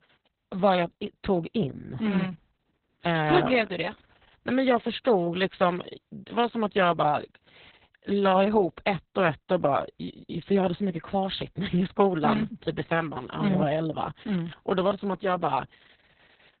vad jag tog in. Mm. Uh, Hur blev du det? Nej, men jag förstod, liksom, det var som att jag bara la ihop ett och ett och bara, för jag hade så mycket kvarsittning i skolan, mm. typ i femman, när jag mm. var elva. Mm. Och då var det som att jag bara